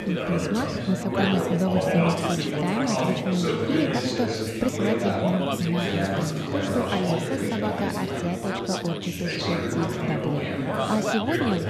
и письма. Мы с огромным удовольствием их все читаем и озвучиваем в эфире, так что присылайте их нам на электронную почту russsobaka.rti.org.tw А сегодня